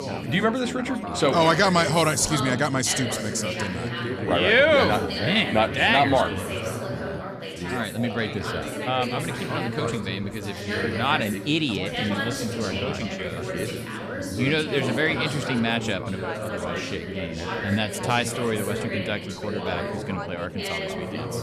do you remember this, Richard? So, oh, I got my, hold on, excuse me. I got my Stoops mixed up, didn't I? Right. Oh, right. yeah, man. Not Not Mark. Today. All right. Let me break this up. Um, I'm going to keep it on the coaching vein because if you're not an idiot and you listen to our coaching shows, you know that there's a very interesting matchup in an otherwise shit game. And that's Ty Story, the Western Kentucky quarterback, who's going to play Arkansas this weekend.